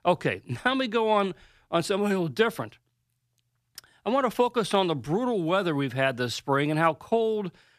Okay, now let me go on. On something a little different, I want to focus on the brutal weather we've had this spring and how cold,